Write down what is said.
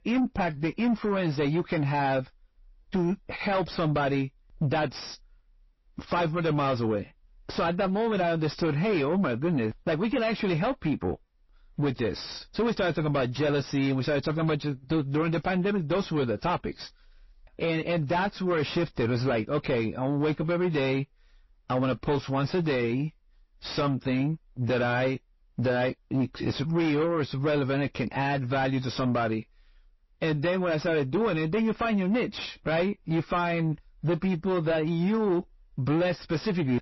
impact the influence that you can have to help somebody that's 500 miles away so at that moment I understood, hey, oh my goodness, like we can actually help people with this. So we started talking about jealousy. We started talking about during the pandemic, those were the topics, and and that's where it shifted. It was like, okay, I wake up every day, I want to post once a day something that I that I it's real or it's relevant. It can add value to somebody. And then when I started doing it, then you find your niche, right? You find the people that you blessed specifically